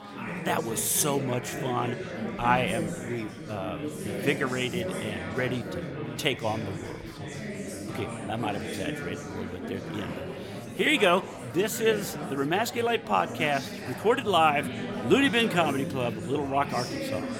that was so much fun. I am re- uh, revigorated and ready to take on the world. Okay, I might have exaggerated a little bit there at the end, but here you go. This is the Remasque light podcast, recorded live, Looney Bin Comedy Club, Little Rock, Arkansas.